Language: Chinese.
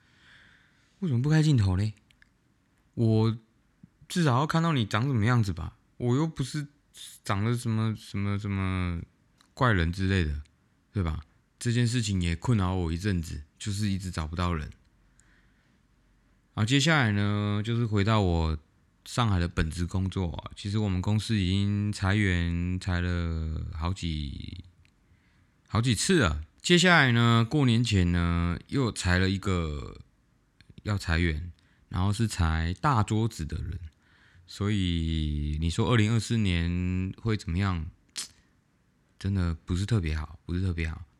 。为什么不开镜头嘞？我至少要看到你长什么样子吧，我又不是长得什么什么什么怪人之类的，对吧？这件事情也困扰我一阵子，就是一直找不到人。好，接下来呢，就是回到我。上海的本职工作，其实我们公司已经裁员裁了好几好几次了。接下来呢，过年前呢又裁了一个要裁员，然后是裁大桌子的人。所以你说二零二四年会怎么样？真的不是特别好，不是特别好。